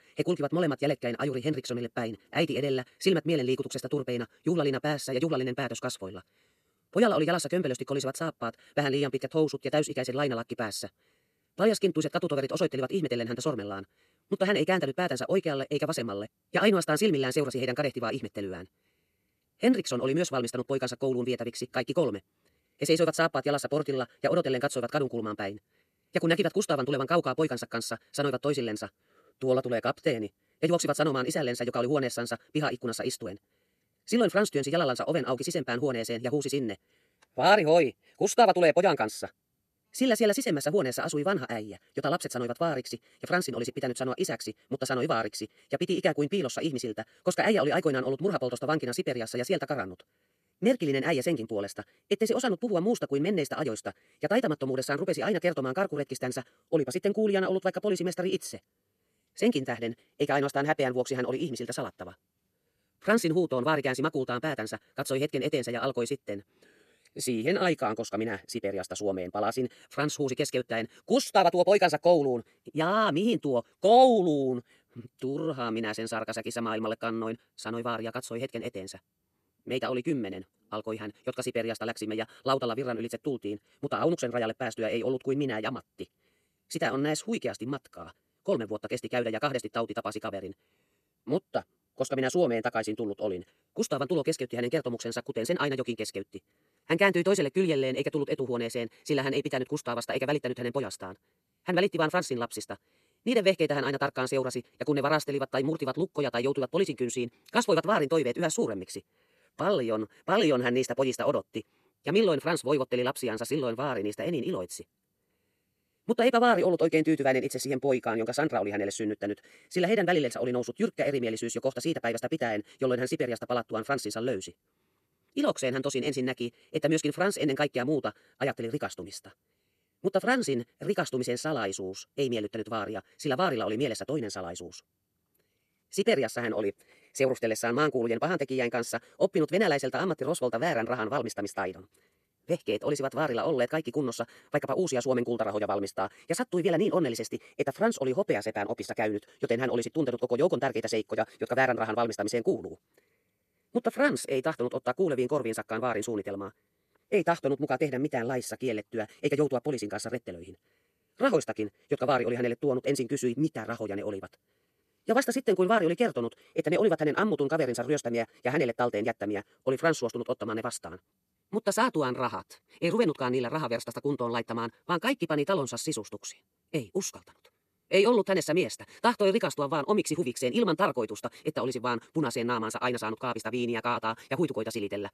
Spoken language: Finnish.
he kulkivat molemmat jälekkäin ajuri Henrikssonille päin, äiti edellä, silmät mielenliikutuksesta turpeina, juhlalina päässä ja juhlallinen päätös kasvoilla. Pojalla oli jalassa kömpelösti kolisivat saappaat, vähän liian pitkät housut ja täysikäisen lainalakki päässä. Paljaskinttuiset katutoverit osoittelivat ihmetellen häntä sormellaan, mutta hän ei kääntänyt päätänsä oikealle eikä vasemmalle, ja ainoastaan silmillään seurasi heidän kadehtivaa ihmettelyään. Henriksson oli myös valmistanut poikansa kouluun vietäviksi kaikki kolme. He seisoivat saappaat jalassa portilla ja odotellen katsoivat kadun kulmaan päin. Ja kun näkivät Kustaavan tulevan kaukaa poikansa kanssa, sanoivat toisillensa, tuolla tulee kapteeni, ja juoksivat sanomaan isällensä, joka oli huoneessansa pihaikkunassa istuen. Silloin Frans työnsi jalallansa oven auki sisempään huoneeseen ja huusi sinne, vaari hoi, Kustaava tulee pojan kanssa. Sillä siellä sisemmässä huoneessa asui vanha äijä, jota lapset sanoivat vaariksi, ja Franssin olisi pitänyt sanoa isäksi, mutta sanoi vaariksi, ja piti ikään kuin piilossa ihmisiltä, koska äijä oli aikoinaan ollut murhapoltosta vankina Siperiassa ja sieltä karannut. Merkillinen äijä senkin puolesta, ettei se osannut puhua muusta kuin menneistä ajoista, ja taitamattomuudessaan rupesi aina kertomaan karkuretkistänsä, Olipa sitten kuulijana ollut vaikka poliisimestari itse. Senkin tähden, eikä ainoastaan häpeän vuoksi hän oli ihmisiltä salattava. Franssin huutoon vaarikäänsi makultaan päätänsä, katsoi hetken eteensä ja alkoi sitten. Siihen aikaan, koska minä Siperiasta Suomeen palasin, Frans huusi keskeyttäen, kustava tuo poikansa kouluun! Jaa, mihin tuo? Kouluun! Turhaa minä sen sarkasäkissä maailmalle kannoin, sanoi vaari ja katsoi hetken eteensä. Meitä oli kymmenen, alkoi hän, jotka Siperiasta läksimme ja lautalla virran ylitse tultiin, mutta aunuksen rajalle päästyä ei ollut kuin minä ja Matti. Sitä on näes huikeasti matkaa. Kolme vuotta kesti käydä ja kahdesti tauti tapasi kaverin. Mutta, koska minä Suomeen takaisin tullut olin, Kustaavan tulo keskeytti hänen kertomuksensa, kuten sen aina jokin keskeytti. Hän kääntyi toiselle kyljelleen eikä tullut etuhuoneeseen, sillä hän ei pitänyt Kustaavasta eikä välittänyt hänen pojastaan. Hän välitti vain Franssin lapsista. Niiden vehkeitä hän aina tarkkaan seurasi, ja kun ne varastelivat tai murtivat lukkoja tai joutuivat poliisin kynsiin, kasvoivat vaarin toiveet yhä suuremmiksi. Paljon, paljon hän niistä pojista odotti. Ja milloin Frans voivotteli lapsiansa, silloin vaari niistä enin iloitsi. Mutta eipä vaari ollut oikein tyytyväinen itse siihen poikaan, jonka Sandra oli hänelle synnyttänyt, sillä heidän välillensä oli noussut jyrkkä erimielisyys jo kohta siitä päivästä pitäen, jolloin hän Siperiasta palattuaan Franssinsa löysi. Ilokseen hän tosin ensin näki, että myöskin Frans ennen kaikkea muuta ajatteli rikastumista. Mutta Fransin rikastumisen salaisuus ei miellyttänyt Vaaria, sillä Vaarilla oli mielessä toinen salaisuus. Siperiassa hän oli, seurustellessaan maankuulujen pahantekijän kanssa, oppinut venäläiseltä ammattirosvolta väärän rahan valmistamistaidon. Vehkeet olisivat vaarilla olleet kaikki kunnossa, vaikkapa uusia Suomen kultarahoja valmistaa. Ja sattui vielä niin onnellisesti, että Frans oli hopeasepään opissa käynyt, joten hän olisi tuntenut koko joukon tärkeitä seikkoja, jotka väärän rahan valmistamiseen kuuluu. Mutta Frans ei tahtonut ottaa kuuleviin korviin sakkaan vaarin suunnitelmaa. Ei tahtonut mukaan tehdä mitään laissa kiellettyä, eikä joutua poliisin kanssa rettelöihin. Rahoistakin, jotka Vaari oli hänelle tuonut, ensin kysyi, mitä rahoja ne olivat. Ja vasta sitten, kun Vaari oli kertonut, että ne olivat hänen ammutun kaverinsa ryöstämiä ja hänelle talteen jättämiä, oli Frans suostunut ottamaan ne vastaan. Mutta saatuaan rahat... Ei ruvennutkaan niillä rahaverstasta kuntoon laittamaan, vaan kaikki pani talonsa sisustuksiin. Ei uskaltanut. Ei ollut hänessä miestä. Tahtoi rikastua vaan omiksi huvikseen ilman tarkoitusta, että olisi vaan punaseen naamaansa aina saanut kaapista viiniä kaataa ja huitukoita silitellä.